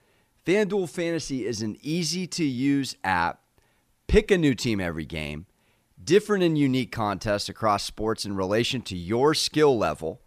FanDuel Fantasy is an easy to use app. Pick a new team every game, different and unique contests across sports in relation to your skill level.